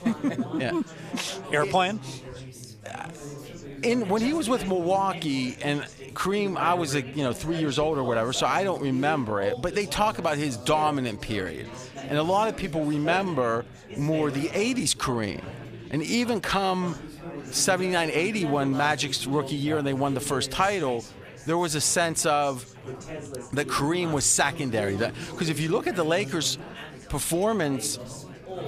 Yeah. Airplane? in, when he was with Milwaukee and Kareem, I was a, you know three years old or whatever, so I don't remember it. But they talk about his dominant period, and a lot of people remember more the '80s Kareem. And even come '79-'80, when Magic's rookie year and they won the first title, there was a sense of that Kareem was secondary. That because if you look at the Lakers' performance